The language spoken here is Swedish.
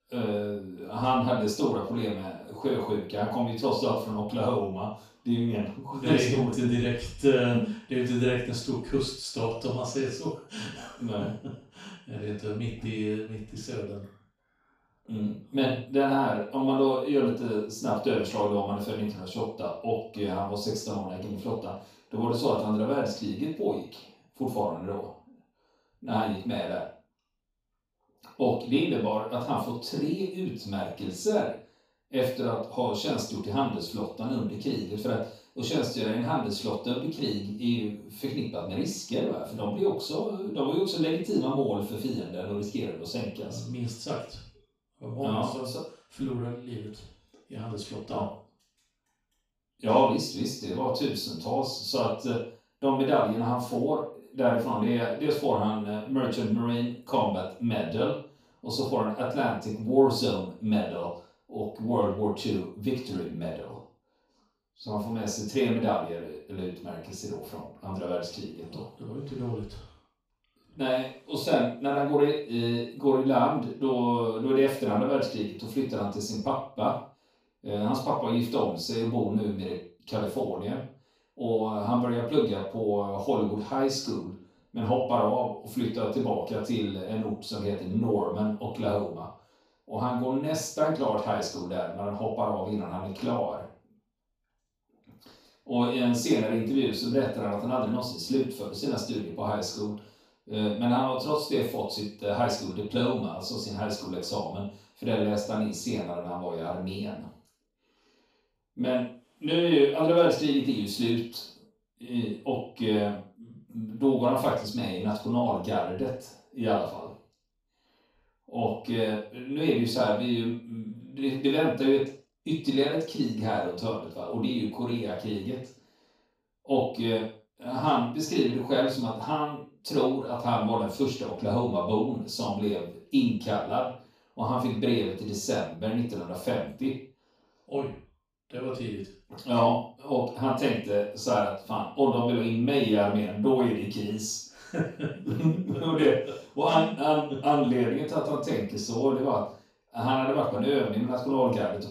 han hade stora problem med sjösjuka. Han kom ju trots allt från Oklahoma. Det är ju ingen sjö- det är stor... inte direkt. Det är ju inte direkt en stor kuststat om man säger så. Nej. det är inte mitt i, mitt i södern. Mm. Men den här, om man då gör lite snabbt överslag då, om man är född 1928 och han var 16 år när han gick in i flottan, då var det så att andra världskriget pågick fortfarande då, när han gick med där. Och det innebar att han får tre utmärkelser efter att ha tjänstgjort i handelsflottan under kriget. För att, att tjänstgöra i en handelsflotta under krig är ju förknippat med risker. Va? För de, också, de var ju också legitima mål för fienden och riskerade att sänkas. Minst sagt. Det var många som ja, så, förlorade livet i handelsflottan. Ja. ja, visst, visst. Det var tusentals. Så att de medaljerna han får därifrån, det är dels får han Merchant Marine Combat Medal. Och så får han Atlantic Warzone Medal och World War 2 Victory Medal. Så han får med sig tre medaljer, eller utmärker sig då, från andra världskriget. Då. Ja, det var ju inte dåligt. Nej, och sen när han går i, eh, går i land, då, då är det efter andra världskriget, då flyttar han till sin pappa. Eh, hans pappa har gift om sig och bor nu i Kalifornien. Och han börjar plugga på Hollywood High School, men hoppar av och flyttar tillbaka till en ort som heter Norman, Oklahoma. Och han går nästan klart High School där, men han hoppar av innan han är klar. Och i en senare intervju så berättar han att han aldrig någonsin slutförde sina studier på High School. Men han har trots det fått sitt high school diploma, alltså sin high school examen. För den läste han in senare när han var i armén. Men nu är ju andra världskriget är ju slut. Och då går han faktiskt med i nationalgardet i alla fall. Och nu är det ju så här, vi ju, det väntar ju ett, ytterligare ett krig här runt hörnet. Va? Och det är ju Koreakriget. Och han beskriver det själv som att han tror att han var den första Oklahomabon som blev inkallad. Och han fick brevet i december 1950. Oj, det var tidigt. Ja, och han tänkte så här att fan, om de vill ha in mig i armén, då är det kris. och det, och an, an, anledningen till att han tänker så, det var att han hade varit på en övning med nationalgardet